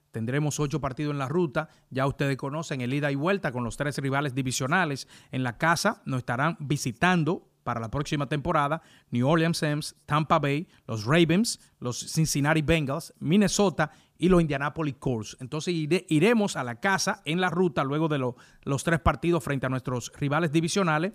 Tendremos ocho partidos en la ruta. Ya ustedes conocen el ida y vuelta con los tres rivales divisionales. En la casa nos estarán visitando para la próxima temporada: New Orleans Saints, Tampa Bay, los Ravens, los Cincinnati Bengals, Minnesota y los Indianapolis Colts. Entonces ire, iremos a la casa en la ruta luego de lo, los tres partidos frente a nuestros rivales divisionales